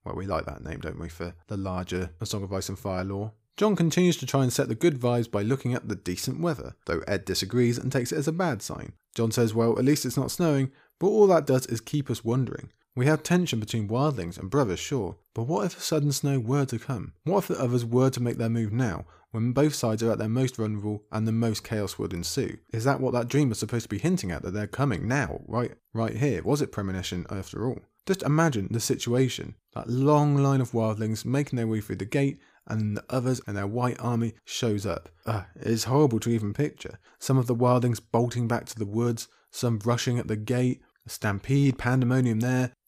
well, we like that name, don't we? For the larger a Song of Ice and Fire lore. John continues to try and set the good vibes by looking at the decent weather, though Ed disagrees and takes it as a bad sign. John says, "Well, at least it's not snowing." But all that does is keep us wondering. We have tension between wildlings and brothers, sure. But what if a sudden snow were to come? What if the others were to make their move now, when both sides are at their most vulnerable, and the most chaos would ensue? Is that what that dream was supposed to be hinting at—that they're coming now, right, right here? Was it premonition after all? Just imagine the situation: that long line of wildlings making their way through the gate, and the others and their white army shows up. Ah, uh, it is horrible to even picture. Some of the wildlings bolting back to the woods, some rushing at the gate. Stampede, pandemonium there.